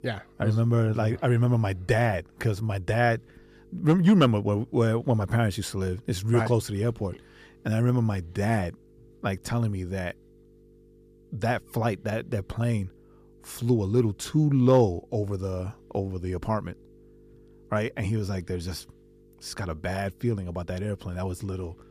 yeah i remember was- like i remember my dad because my dad you remember where, where where my parents used to live it's real right. close to the airport and i remember my dad like telling me that that flight that, that plane flew a little too low over the over the apartment right and he was like there's just, just got a bad feeling about that airplane that was a little